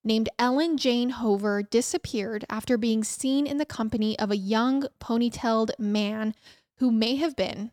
named Ellen Jane Hover disappeared after being seen in the company of a young ponytailed man who may have been,